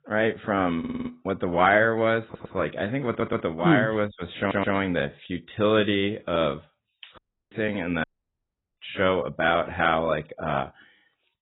right, from what The Wire was. Like I think what The Wire hmm. was was showing the futility of policing, and that show about how like uh,